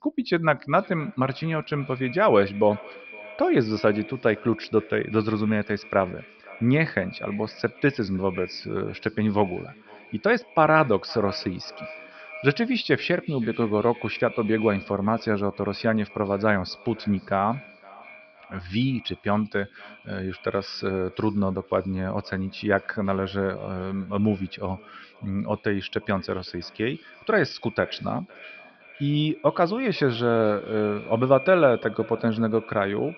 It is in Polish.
jednak na tym Marcinie o czym powiedziałeś bo to jest w zasadzie tutaj klucz do, tej, do zrozumienia tej sprawy. Niechęć albo sceptycyzm wobec szczepień w ogóle. I to jest paradoks rosyjski. Rzeczywiście, w sierpniu ubiegłego roku świat obiegła informacja, że oto Rosjanie wprowadzają sputnika V czy piąty już teraz trudno dokładnie ocenić, jak należy mówić o, o tej szczepionce rosyjskiej, która jest skuteczna. I okazuje się, że obywatele tego potężnego kraju